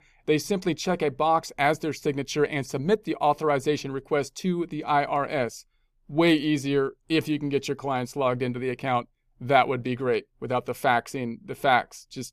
they simply check a box as their signature and submit the authorization request to the IRS. Way easier if you can get your clients logged into the account. That would be great without the faxing the fax. Just